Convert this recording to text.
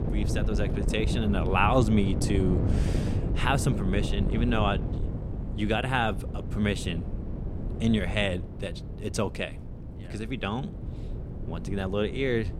we've set those expectations and it allows me to have some permission, even though I you gotta have a permission in your head that it's okay. Because yeah. if you don't, once you get that little ear,